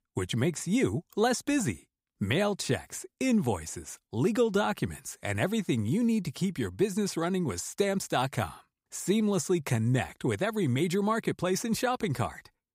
which makes you less busy. Mail checks, invoices, legal documents, and everything you need to keep your business running with Stamps.com seamlessly connect with every major marketplace and shopping cart.